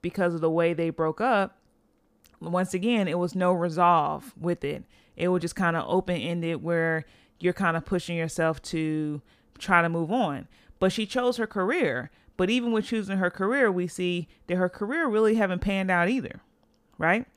because of the way they broke up. Once again, it was no resolve with it. It was just kind of open-ended where you're kind of pushing yourself to try to move on but she chose her career but even with choosing her career we see that her career really haven't panned out either right